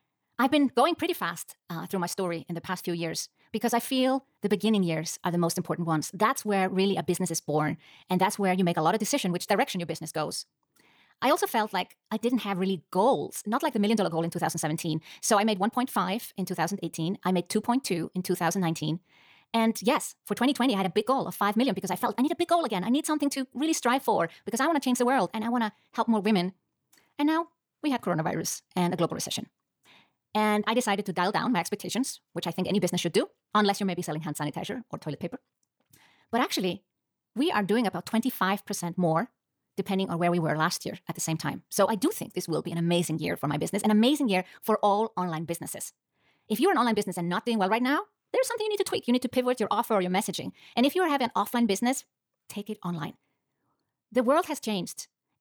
i've been going pretty fast uh, through my story in the past few years because i feel the beginning years are the most important ones. That's where really a business is born, and that's where you make a lot of decision which direction your business goes. I also felt like I didn't have really goals, not like the million dollar goal in 2017. So I made 1.5 in 2018, I made 2.2 in 2019. And yes, for 2020 i had a big goal of 5 million because i felt i need a big goal again i need something to really strive for because i want to change the world and i want to help more women and now we had coronavirus and a global recession and i decided to dial down my expectations which i think any business should do unless you're maybe selling hand sanitizer or toilet paper but actually we are doing about 25% more depending on where we were last year at the same time. So, I do think this will be an amazing year for my business, an amazing year for all online businesses. If you're an online business and not doing well right now, there's something you need to tweak. You need to pivot your offer or your messaging. And if you are having an offline business, take it online. The world has changed.